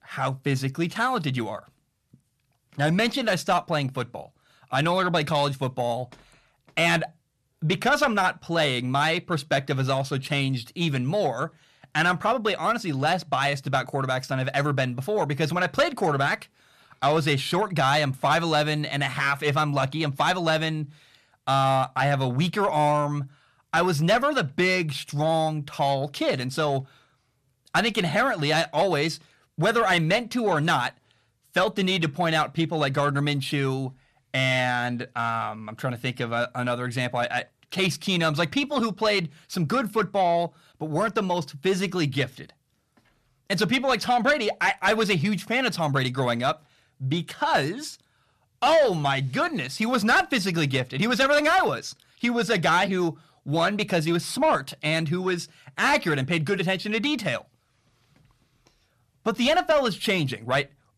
how physically talented you are? Now, I mentioned I stopped playing football. I no longer play college football. And because I'm not playing, my perspective has also changed even more. And I'm probably honestly less biased about quarterbacks than I've ever been before because when I played quarterback, I was a short guy. I'm 5'11 and a half, if I'm lucky. I'm 5'11. Uh, I have a weaker arm. I was never the big, strong, tall kid. And so I think inherently, I always, whether I meant to or not, felt the need to point out people like Gardner Minshew. And um, I'm trying to think of a, another example I, I, Case Keenums, like people who played some good football, but weren't the most physically gifted. And so people like Tom Brady, I, I was a huge fan of Tom Brady growing up. Because, oh my goodness, he was not physically gifted. He was everything I was. He was a guy who won because he was smart and who was accurate and paid good attention to detail. But the NFL is changing, right?